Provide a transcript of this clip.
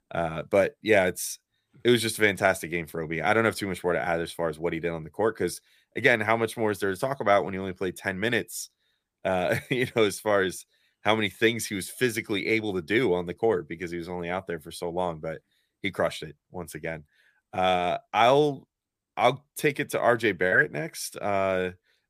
but yeah, it's it was just a fantastic game for Ob. I don't have too much more to add as far as what he did on the court because again, how much more is there to talk about when he only played ten minutes? Uh, you know, as far as how many things he was physically able to do on the court because he was only out there for so long. But he crushed it once again. Uh, I'll. I'll take it to RJ Barrett next. Uh,